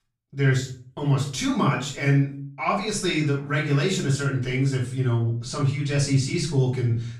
there's almost too much and obviously the regulation of certain things if you know some huge sec school can